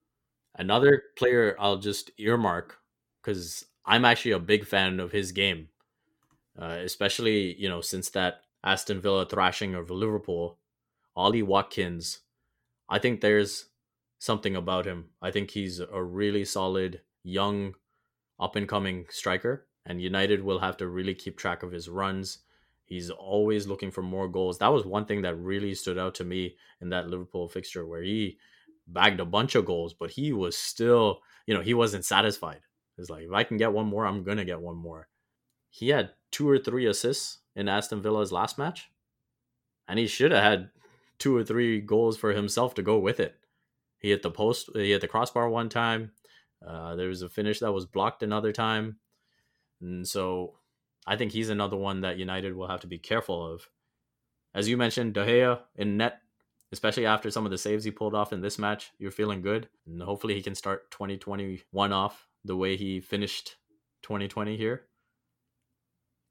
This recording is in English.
another player i'll just earmark because i'm actually a big fan of his game uh, especially you know since that aston villa thrashing of liverpool ollie watkins I think there's something about him. I think he's a really solid, young, up and coming striker, and United will have to really keep track of his runs. He's always looking for more goals. That was one thing that really stood out to me in that Liverpool fixture where he bagged a bunch of goals, but he was still, you know, he wasn't satisfied. He's was like, if I can get one more, I'm going to get one more. He had two or three assists in Aston Villa's last match, and he should have had. Two or three goals for himself to go with it he hit the post he hit the crossbar one time uh there was a finish that was blocked another time and so i think he's another one that united will have to be careful of as you mentioned de Gea in net especially after some of the saves he pulled off in this match you're feeling good and hopefully he can start 2021 off the way he finished 2020 here